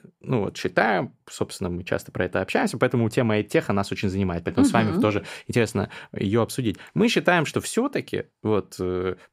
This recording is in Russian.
ну вот, читаем, собственно, мы часто про это общаемся, поэтому тема тех, она нас очень занимает, поэтому угу. с вами тоже интересно ее обсудить. Мы считаем, что все-таки вот